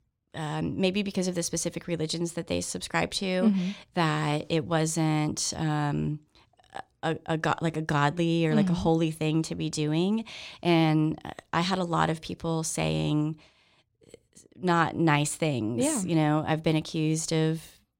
um, maybe because of the specific religions that they subscribe to, mm-hmm. that it wasn't um, a, a go- like a godly or mm-hmm. like a holy thing to be doing. And I had a lot of people saying. Not nice things. Yeah. You know, I've been accused of